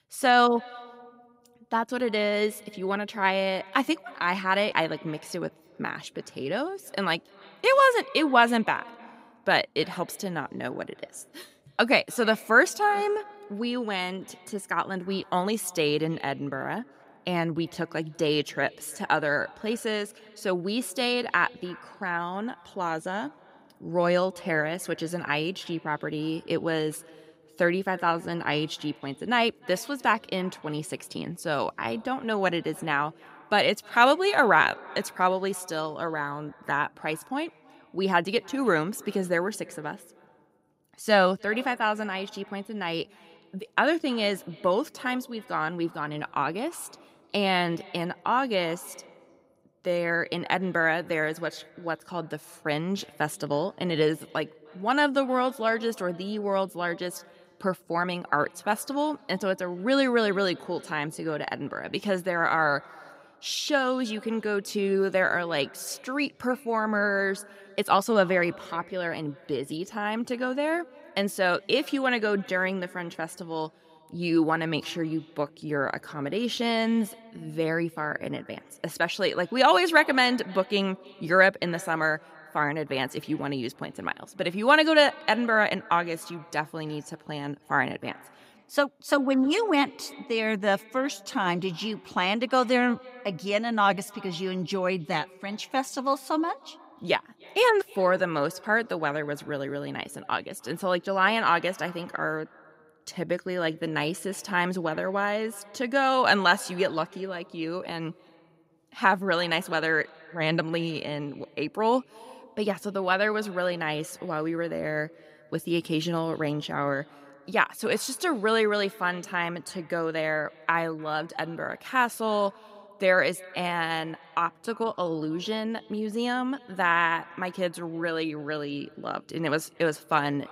So that's what it is. If you want to try it, I think when I had it, I like mixed it with mashed potatoes and like it wasn't it wasn't bad, but it helps to not know what it is. okay, so the first time we went to Scotland, we only stayed in Edinburgh and we took like day trips to other places. So we stayed at the Crown Plaza Royal Terrace, which is an IHG property. It was Thirty-five thousand IHG points a night. This was back in 2016, so I don't know what it is now, but it's probably around. It's probably still around that price point. We had to get two rooms because there were six of us. So thirty-five thousand IHG points a night. The other thing is, both times we've gone, we've gone in August, and in August, there in Edinburgh, there is what's what's called the Fringe Festival, and it is like one of the world's largest, or the world's largest. Performing arts festival. And so it's a really, really, really cool time to go to Edinburgh because there are shows you can go to. There are like street performers. It's also a very popular and busy time to go there. And so if you want to go during the French festival, you want to make sure you book your accommodations very far in advance, especially like we always recommend booking Europe in the summer far in advance if you want to use points and miles. But if you want to go to Edinburgh in August, you definitely need to plan far in advance. So so when you went there the first time, did you plan to go there again in August because you enjoyed that French festival so much? Yeah. And for the most part, the weather was really really nice in August. And so like July and August I think are typically like the nicest times weather-wise to go unless you get lucky like you and have really nice weather randomly in April but yeah so the weather was really nice while we were there with the occasional rain shower yeah so it's just a really really fun time to go there i loved edinburgh castle there is an optical illusion museum that my kids really really loved and it was it was fun